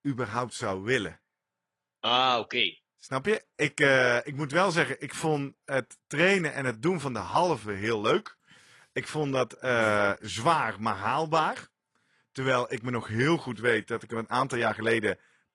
überhaupt zou willen. Ah, oké. Okay. Snap je? Ik, uh, ik moet wel zeggen, ik vond het trainen en het doen van de halve heel leuk. Ik vond dat uh, zwaar, maar haalbaar. Terwijl ik me nog heel goed weet dat ik een aantal jaar geleden...